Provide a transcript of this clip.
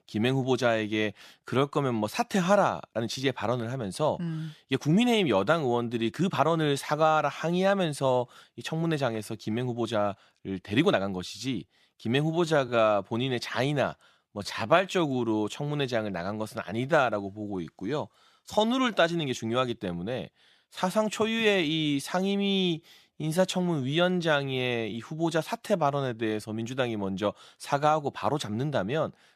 김행 후보자에게 그럴 거면 뭐 사퇴하라라는 지지의 발언을 하면서 음. 이게 국민의힘 여당 의원들이 그 발언을 사과를 항의하면서 이 청문회장에서 김행 후보자를 데리고 나간 것이지 김행 후보자가 본인의 자의나 뭐 자발적으로 청문회장을 나간 것은 아니다라고 보고 있고요. 선후를 따지는 게 중요하기 때문에 사상 초유의 이 상임위 인사청문위원장의 이 후보자 사퇴 발언에 대해서 민주당이 먼저 사과하고 바로 잡는다면